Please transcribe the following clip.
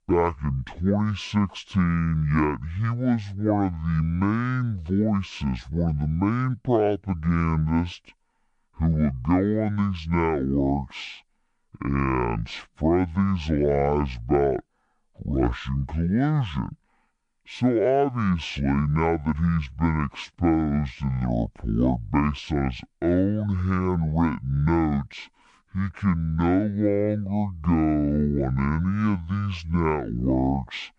back in 2016. Yet he was one of the main voices, one of the main propagandists who would go on these networks and spread these lies about Russian collusion. So obviously, now that he's been exposed in the report based on his own handwritten notes, he can no longer go on any of these networks